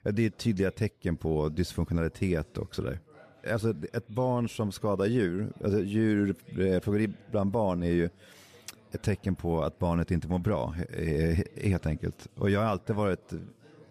det är tydliga tecken på dysfunktionalitet också där. Alltså ett barn som skadar djur, alltså djurfogeri bland barn är ju ett tecken på att barnet inte mår bra helt enkelt. Och jag har alltid varit